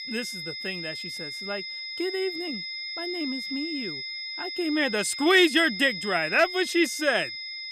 this is the thing that she says. She's like, good evening. My name is Miyu. I came here to squeeze your dick dry. That's what she said.